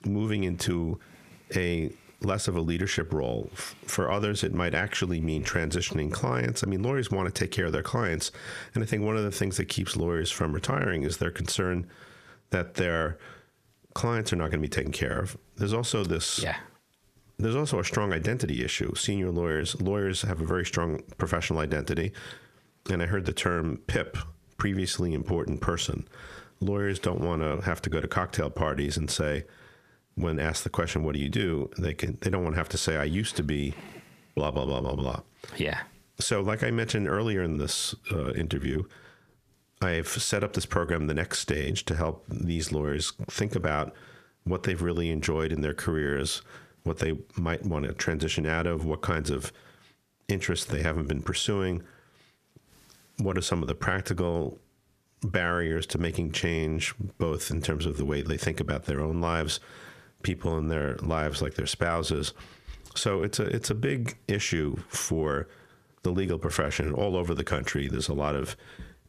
moving into a less of a leadership role for others. It might actually mean transitioning clients. I mean, lawyers want to take care of their clients. And I think one of the things that keeps lawyers from retiring is their concern that they're, clients are not going to be taken care of. There's also this Yeah. There's also a strong identity issue. Senior lawyers, lawyers have a very strong professional identity and I heard the term PIP, previously important person. Lawyers don't want to have to go to cocktail parties and say when asked the question, what do you do? They can they don't want to have to say I used to be blah blah blah blah blah. Yeah. So like I mentioned earlier in this uh, interview I've set up this program the next stage to help these lawyers think about what they've really enjoyed in their careers, what they might want to transition out of, what kinds of interests they haven't been pursuing, what are some of the practical barriers to making change both in terms of the way they think about their own lives, people in their lives like their spouses. So it's a it's a big issue for the legal profession all over the country. There's a lot of